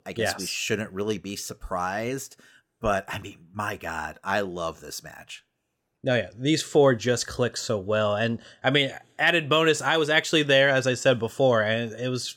I guess yes. we shouldn't really be surprised, but I mean, my god, I love this match. No, oh, yeah, these four just click so well. And I mean, added bonus, I was actually there as I said before, and it was